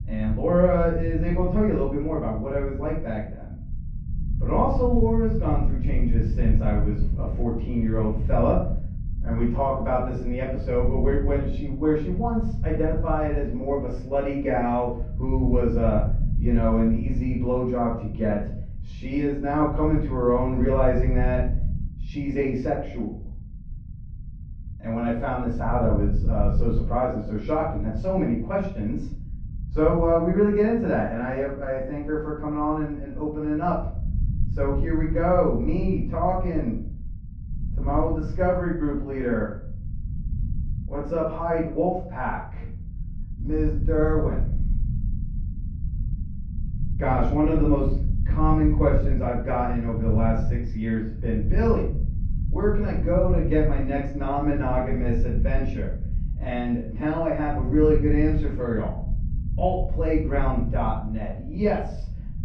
And Laura is able to tell you a little bit more about what I was like back then. But also, Laura's gone through changes since I was a fourteen year old fella, and we talk about this in the episode. But where when she where she once identified as more of a slutty gal who was a you know an easy blowjob to get. She is now coming to her own, realizing that she's asexual. And when I found this out, I was uh, so surprised and so shocked and had so many questions. So uh, we really get into that. And I, I thank her for coming on and, and opening up. So here we go. Me talking to my old Discovery Group leader. What's up, Hyde Wolfpack? Ms. Derwin. Gosh, one of the most common questions I've gotten over the last six years has been, Billy, where can I go to get my next non-monogamous adventure? And now I have a really good answer for y'all. Altplayground.net. Yes!